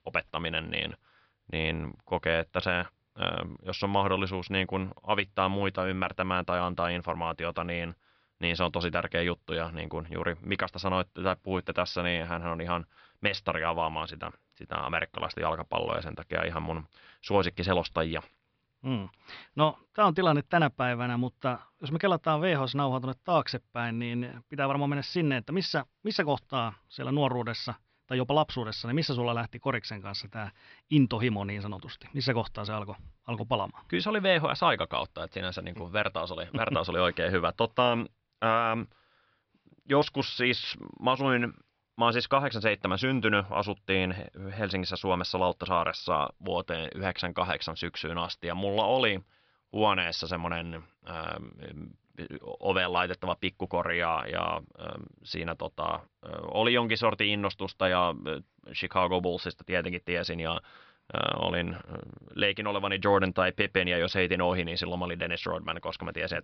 opettaminen, niin, niin kokee, että se, jos on mahdollisuus niin kuin avittaa muita ymmärtämään tai antaa informaatiota, niin, niin, se on tosi tärkeä juttu. Ja niin kuin juuri Mikasta sanoit että puhuitte tässä, niin hän on ihan mestari avaamaan sitä, sitä amerikkalaista jalkapalloa ja sen takia ihan mun suosikkiselostajia. Hmm. No tämä on tilanne tänä päivänä, mutta jos me kelataan VHS-nauhaa taaksepäin, niin pitää varmaan mennä sinne, että missä, missä kohtaa siellä nuoruudessa tai jopa lapsuudessa, niin missä sulla lähti koriksen kanssa tämä intohimo niin sanotusti? Missä kohtaa se alkoi alko palaamaan? Kyllä se oli VHS-aikakautta, että siinä vertaus oli, vertaus oli oikein hyvä. Tuota, ää, joskus siis mä asuin... Mä oon siis kahdeksan syntynyt, asuttiin Helsingissä Suomessa Lauttasaaressa vuoteen 98 syksyyn asti ja mulla oli huoneessa semmoinen oveen laitettava ja ö, siinä tota, oli jonkin sortin innostusta ja Chicago Bullsista tietenkin tiesin ja olin leikin olevani Jordan tai Pippen ja jos heitin ohi, niin silloin oli Dennis Rodman, koska mä tiesin,